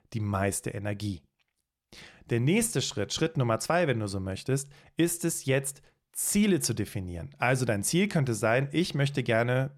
die meiste Energie? Der nächste Schritt, Schritt Nummer zwei, wenn du so möchtest, ist es jetzt, Ziele zu definieren. Also, dein Ziel könnte sein, ich möchte gerne